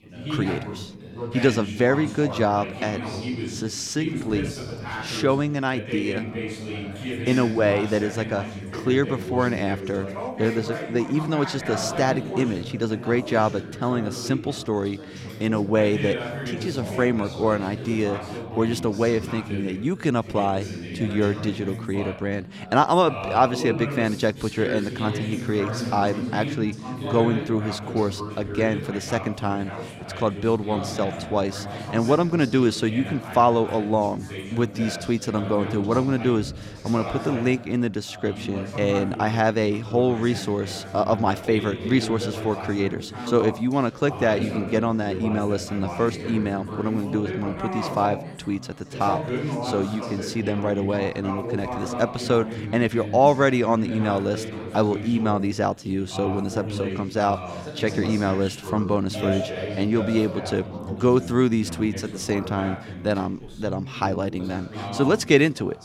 Creators. He does a very good job at succinctly showing an idea in a way that is like a clear before and after. There's a, they, even though it's just a static image, he does a great job at telling a simple story in a way that teaches a framework or an idea or just a way of thinking that you can apply to your digital creator brand. And I, I'm a, obviously a big fan of Jack Butcher and the content he creates. I'm actually going through his course again for the second time. It's called Build Once, Sell Twice. And what I'm going to do is so you can follow along with these tweets that i'm going through what i'm going to do is i'm going to put the link in the description and i have a whole resource of my favorite resources for creators so if you want to click that you can get on that email list in the first email what i'm going to do is i'm going to put these five tweets at the top so you can see them right away and it'll connect to this episode and if you're already on the email list i will email these out to you so when this episode comes out check your email list from bonus footage and you'll be able to go through these tweets at the same time that i'm that i'm highlighting them so let's get into it